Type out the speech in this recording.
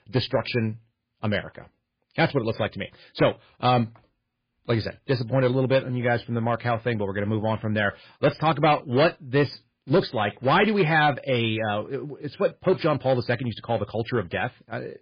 destruction america that's what it looks like to me so um like i said disappointed a little bit on you guys from the mark howe thing but we're going to move on from there let's talk about what this Looks like. Why do we have a? Uh, it's what Pope John Paul II used to call the culture of death.